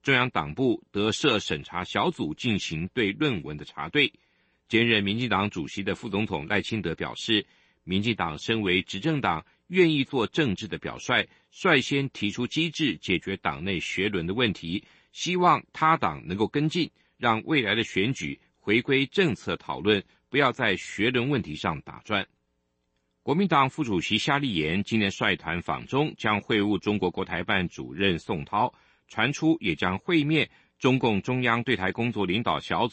中央党部得设审查小组进行对论文的查对。兼任民进党主席的副总统赖清德表示，民进党身为执政党，愿意做政治的表率，率先提出机制解决党内学论的问题，希望他党能够跟进。让未来的选举回归政策讨论，不要在学人问题上打转。国民党副主席夏立言今年率团访中，将会晤中国国台办主任宋涛，传出也将会面中共中央对台工作领导小